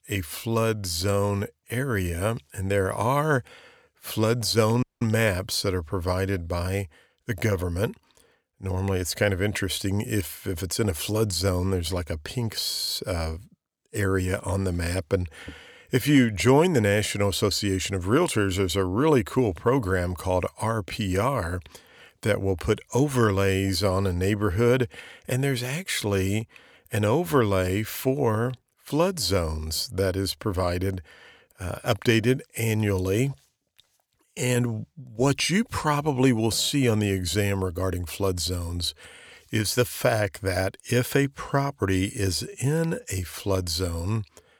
a flood zone area, and there are flood zone maps that are provided by the government. Normally, it's kind of interesting if, if it's in a flood zone, there's like a pink uh, area on the map. And if you join the National Association of Realtors, there's a really cool program called RPR that will put overlays on a neighborhood. And there's actually an overlay for flood zones that is provided, uh, updated annually. And what you probably will see on the exam regarding flood zones is the fact that if a property is in a flood zone,